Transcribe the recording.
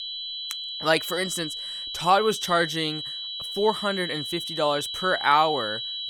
Like for instance, Todd was charging $450 per hour